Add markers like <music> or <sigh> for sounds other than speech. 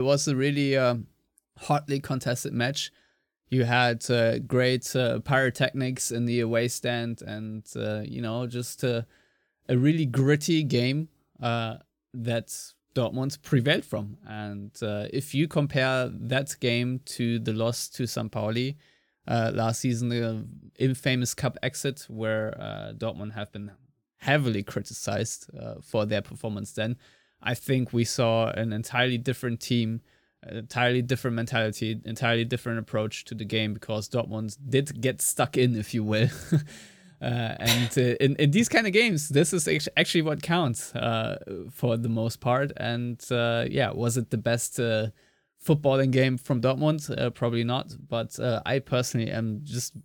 was a really uh, hotly contested match. You had uh, great uh, pyrotechnics in the away stand, and uh, you know, just uh, a really gritty game uh, that Dortmund prevailed from. And uh, if you compare that game to the loss to Sampoli Pauli uh, last season, the infamous cup exit where uh, Dortmund have been. Heavily criticized uh, for their performance. Then I think we saw an entirely different team, an entirely different mentality, entirely different approach to the game because Dortmund did get stuck in, if you will. <laughs> uh, and <laughs> in in these kind of games, this is actually what counts uh, for the most part. And uh, yeah, was it the best uh, footballing game from Dortmund? Uh, probably not. But uh, I personally am just